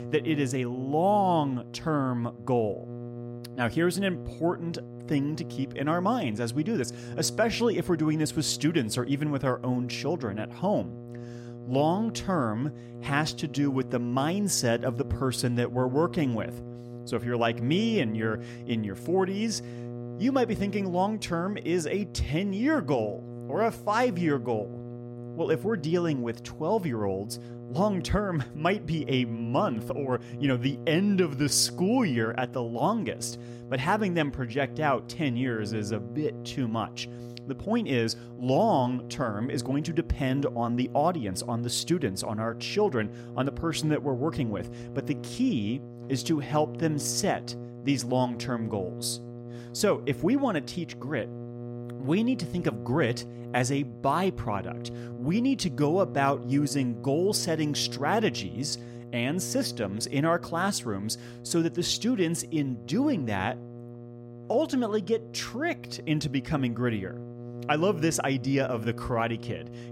that it is a long term goal. Now, here's an important thing to keep in our minds as we do this, especially if we're doing this with students or even with our own children at home. Long term has to do with the mindset of the person that we're working with. So if you're like me and you're in your 40s, you might be thinking long term is a 10-year goal or a 5-year goal. Well, if we're dealing with 12-year-olds, long term might be a month or, you know, the end of the school year at the longest. But having them project out 10 years is a bit too much. The point is, long term is going to depend on the audience, on the students, on our children, on the person that we're working with. But the key is to help them set these long term goals. So, if we want to teach grit, we need to think of grit as a byproduct. We need to go about using goal setting strategies and systems in our classrooms so that the students, in doing that, ultimately get tricked into becoming grittier. I love this idea of the karate kid.